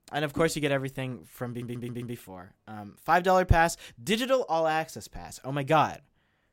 and, of course, you get everything from before. Um, $5 pass, digital all-access pass. Oh, my God.